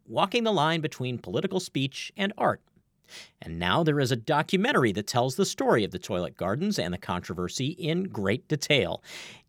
walking the line between political speech and art. And now there is a documentary that tells the story of the toilet gardens and the controversy in great detail.